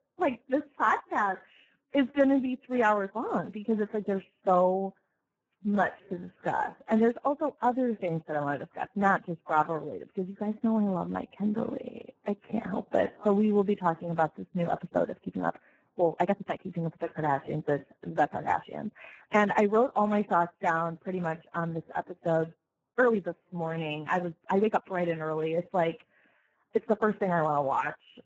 like this podcast is gonna be three hours long because it's like they're so much to discuss, and there's also other things that I want to discuss, not just Bravo related, because you guys know I love Mike Kimberly. I can't help it. So we will be talking about this new episode of Keeping Up. Well, I guess it's not keeping up with the Kardashians, it's the Kardashians. And I wrote all my thoughts down pretty much on this episode early this morning. I was I wake up bright and early. It's like it's the first thing I want to watch